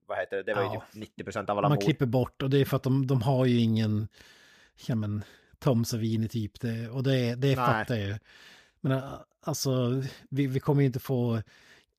vad heter det, det var ja. ju typ 90% av alla man mord. Man klipper bort och det är för att de, de har ju ingen, ja, men, Tom Savini typ, och det, det fattar jag ju. Men alltså, vi, vi kommer ju inte få